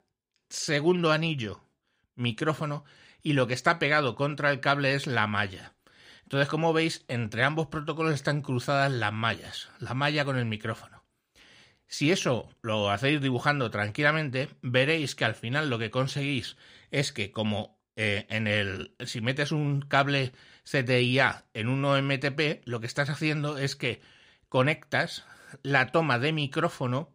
segundo anillo micrófono y lo que está pegado contra el cable es la malla entonces como veis entre ambos protocolos están cruzadas las mallas la malla con el micrófono si eso lo hacéis dibujando tranquilamente veréis que al final lo que conseguís es que como eh, en el si metes un cable CTIA en un OMTP, lo que estás haciendo es que conectas la toma de micrófono